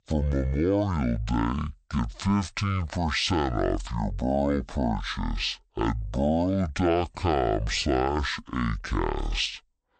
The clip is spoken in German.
For Memorial Day, get 15% off your Burrow purchase at burrow.com ACAST